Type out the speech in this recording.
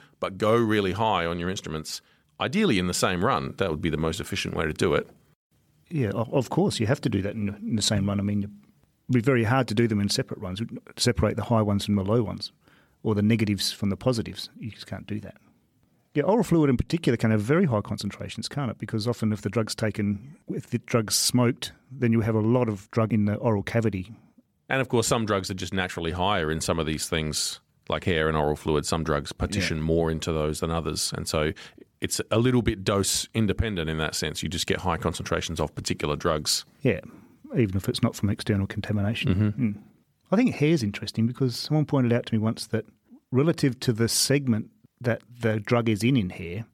but go really high on your instruments. Ideally, in the same run, that would be the most efficient way to do it. Yeah, of course, you have to do that in the same run. I mean, it would be very hard to do them in separate runs. Separate the high ones from the low ones or the negatives from the positives. You just can't do that. Yeah, oral fluid in particular can have very high concentrations, can't it? Because often, if the drug's taken, if the drug's smoked, then you have a lot of drug in the oral cavity. And of course, some drugs are just naturally higher in some of these things, like hair and oral fluid. Some drugs partition yeah. more into those than others. And so, it's a little bit dose independent in that sense. You just get high concentrations of particular drugs. Yeah, even if it's not from external contamination. Mm-hmm. Mm. I think hair's interesting because someone pointed out to me once that relative to the segment that the drug is in in here